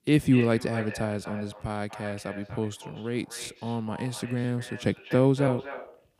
If you would like to advertise on this podcast, I'll be posting rates on my Instagram, so check those out.